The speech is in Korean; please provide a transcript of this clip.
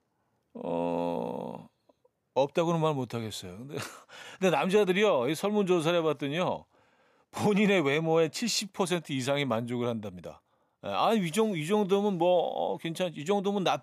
없다고는 말 못하겠어요. 근데, 근데 남자들이요 설문 조사를 해봤더니요. 본인의 외모에 70% 이상이 만족을 한답니다. 아, 이 정도면 뭐 괜찮지. 이 정도면 나